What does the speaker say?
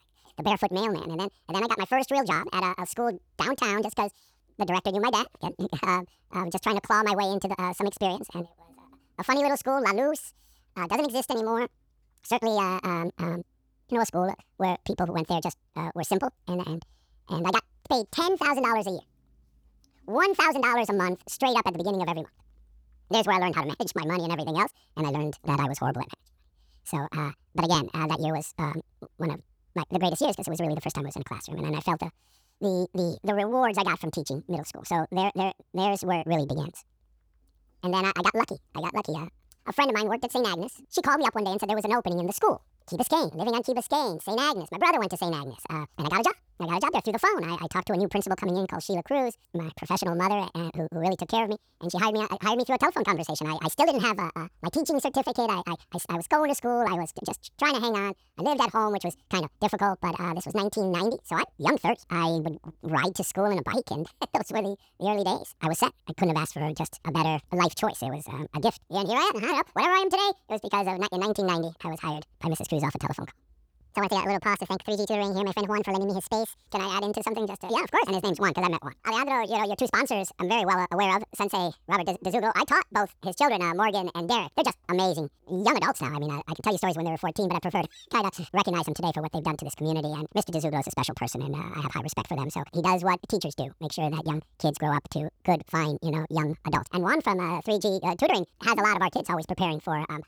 the Barefoot Mailman, and then and then I got my first real job at a, a school downtown, just because the director knew my dad. Again, okay. uh, uh, just trying to claw my way into the uh, some experience, and it was uh, a funny little school, La Luz, uh, doesn't exist anymore. Certainly, uh, um, um, you know a school. Uh, where people who went there just uh, were simple, and and and I got paid ten thousand dollars a year, one thousand dollars a month, straight up at the beginning of every month. There's where I learned how to manage my money and everything else, and I learned that I was horrible at managing money. So, uh, but again, uh, that year was um, one of. My, the greatest years because it was really the first time I was in a classroom. And, and I felt the the the the rewards I got from teaching middle school. So there, there, there's where it really begins. And then I, I got lucky. I got lucky. Uh, a friend of mine worked at St. Agnes. She called me up one day and said there was an opening in the school, Key Biscayne, living on Key Biscayne, St. Agnes. My brother went to St. Agnes, uh, and I got a job. I got a job there through the phone. I, I talked to a new principal coming in called Sheila Cruz, my professional mother, and uh, who, who really took care of me. And she hired me uh, hired me through a telephone conversation. I, I still didn't have uh, uh, my teaching certificate. I I, I I was going to school. I was just trying to hang on. I lived at home, which was kind of. Difficult, but uh, this was 1990, so I'm young thirty. I would ride to school in a bike, and those were the the early days. I was set. I couldn't have asked for just a better life choice. It was um, a gift, Here and here I am. Uh-huh. I know, whatever I am today, it was because of ni- in 1990 I was hired by Mrs. Cruz off a telephone call. So I want to take a little pause to thank 3G Tutoring here, my friend Juan, for lending me his space. Can I add into something just to. Yeah, of course. And his name's Juan, because I met Juan. Alejandro, you know, your two sponsors, I'm very well aware of Sensei Robert De Zuglo. I taught both his children, uh, Morgan and Derek. They're just amazing young adults now. I mean, I, I can tell you stories when they were 14, but I prefer to kind of recognize them today for what they've done to this community and Mr. Zuglo is a special person and uh, I have high respect for them so he does what teachers do make sure that young kids grow up to could find, you know, young adults. And Juan from uh, 3G uh, Tutoring has a lot of our kids always preparing for um,